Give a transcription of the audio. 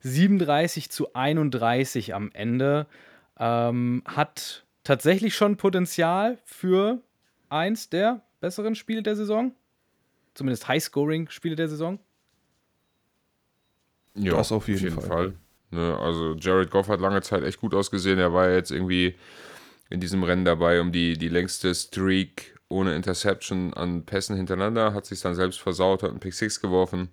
37 zu 31 am Ende. Ähm, hat tatsächlich schon Potenzial für eins der besseren Spiele der Saison? Zumindest Highscoring-Spiele der Saison? Ja, das auf, jeden auf jeden Fall. Fall. Ne, also Jared Goff hat lange Zeit echt gut ausgesehen. Er war jetzt irgendwie in diesem Rennen dabei um die, die längste Streak ohne Interception an Pässen hintereinander, hat sich dann selbst versaut und einen Pick 6 geworfen.